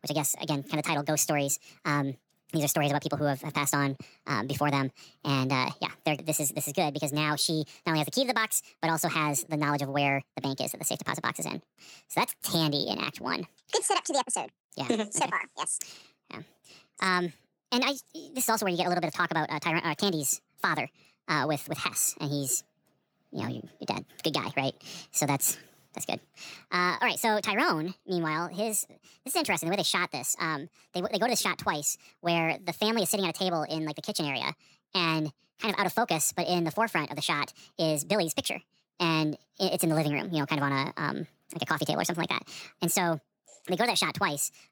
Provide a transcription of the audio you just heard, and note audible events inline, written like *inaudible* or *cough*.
which I guess again, kind of the title ghost stories. Um, these are stories about people who have, have passed on um, before them. And uh, yeah, this is this is good because now she not only has the key to the box, but also has the knowledge of where the bank is that the safe deposit box is in. So that's tandy in act one. Good setup to the episode. Yeah. *laughs* so okay. far. Yes. Yeah. Um And I, this is also where you get a little bit of talk about uh, Tyrone uh, Tandy's father uh, with with Hess, and he's, you know, your your dad, good guy, right? So that's that's good. Uh, All right. So Tyrone, meanwhile, his this is interesting. The way they shot this, um, they they go to this shot twice where the family is sitting at a table in like the kitchen area, and kind of out of focus but in the forefront of the shot is Billy's picture and it's in the living room you know kind of on a um like a coffee table or something like that and so they go to that shot twice